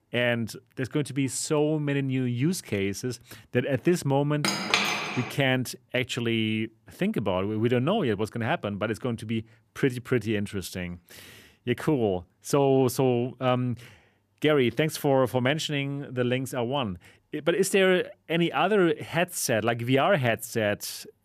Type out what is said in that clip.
and there's going to be so many new use cases that at this moment we can't actually think about it. we don't know yet what's going to happen but it's going to be pretty pretty interesting yeah cool so so um, gary thanks for for mentioning the links are one but is there any other headset like vr headset